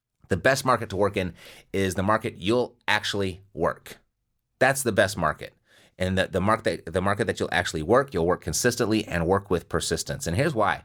The best market to work in is the market you'll actually work. That's the best market. And the the market that the market that you'll actually work, you'll work consistently and work with persistence. And here's why.